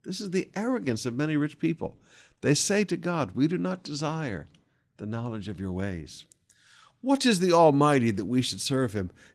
This is the arrogance of many rich people. They say to God, We do not desire the knowledge of your ways. What is the Almighty that we should serve him?